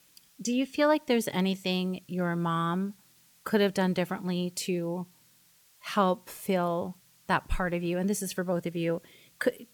do you feel like there's anything your mom could have done differently to help fill that part of you and this is for both of you could